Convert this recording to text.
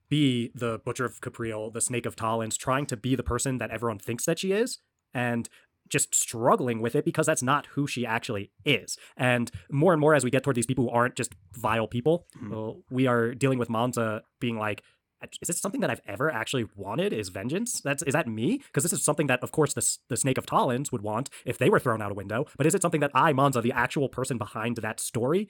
be the butcher of caprio the snake of talens trying to be the person that everyone thinks that she is and just struggling with it because that's not who she actually is and more and more as we get toward these people who aren't just vile people mm-hmm. we are dealing with monza being like is this something that I've ever actually wanted? Is vengeance? That's is that me? Because this is something that, of course, the the snake of Tollens would want if they were thrown out a window. But is it something that I, Monza, the actual person behind that story,